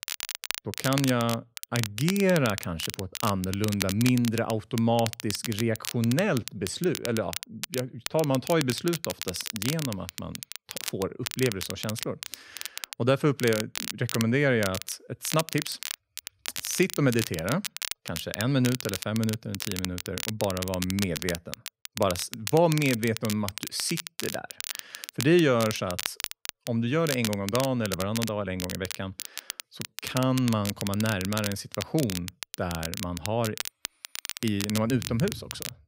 då kan jag... Agera kanske på ett annorlunda, mindre automatiskt reaktionellt beslut. Eller, ja, jag tar, man tar ju beslut oftast genom att man ta, får upplevelser och känslor. Och därför upplever, rekommenderar jag att, ett snabbt tips. Sitt och meditera, kanske en minut eller fem minuter, eller tio minuter och bara var, medveten. bara var medveten om att du sitter där. för det gör så att Om du gör det en gång om dagen eller varannan dag, eller en gång i veckan så kan man komma närmare en situation där man har, i, när man är utomhus också,